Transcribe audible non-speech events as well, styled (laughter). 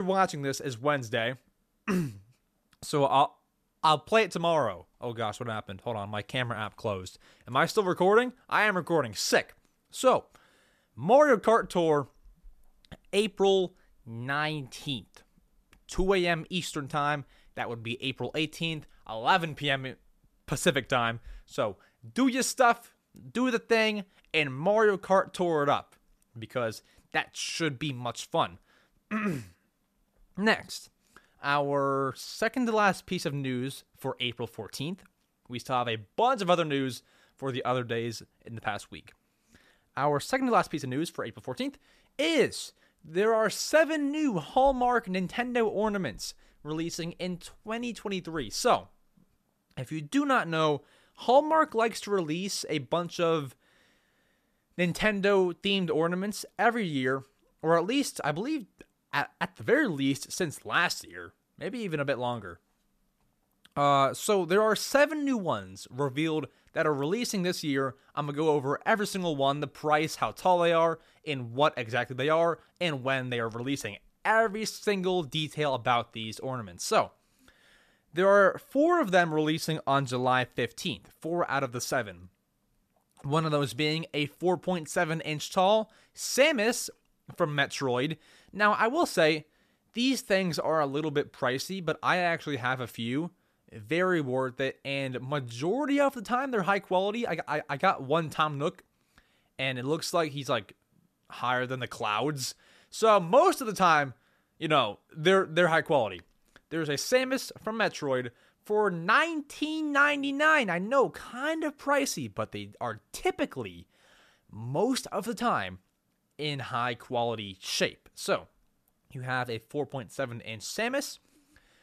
watching this, is Wednesday. (clears throat) so i'll i'll play it tomorrow oh gosh what happened hold on my camera app closed am i still recording i am recording sick so mario kart tour april 19th 2 a.m eastern time that would be april 18th 11 p.m pacific time so do your stuff do the thing and mario kart tour it up because that should be much fun (clears throat) next our second to last piece of news for April 14th. We still have a bunch of other news for the other days in the past week. Our second to last piece of news for April 14th is there are seven new Hallmark Nintendo ornaments releasing in 2023. So, if you do not know, Hallmark likes to release a bunch of Nintendo themed ornaments every year, or at least, I believe. At the very least, since last year, maybe even a bit longer. Uh, so, there are seven new ones revealed that are releasing this year. I'm gonna go over every single one the price, how tall they are, and what exactly they are, and when they are releasing. Every single detail about these ornaments. So, there are four of them releasing on July 15th, four out of the seven. One of those being a 4.7 inch tall Samus from Metroid. Now, I will say these things are a little bit pricey, but I actually have a few very worth it and majority of the time they're high quality. I I I got one Tom Nook and it looks like he's like higher than the clouds. So, most of the time, you know, they're they're high quality. There's a Samus from Metroid for 19.99. I know, kind of pricey, but they are typically most of the time in high quality shape. So you have a 4.7 inch Samus.